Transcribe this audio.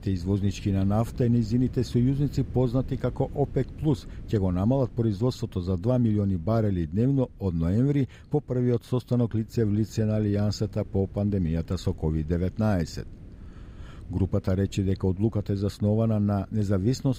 извознички на нафта и незините сојузници познати како ОПЕК Плюс ќе го намалат производството за 2 милиони барели дневно од ноември по првиот состанок лице в лице на Алијансата по пандемијата со COVID-19. Групата рече дека одлуката е заснована на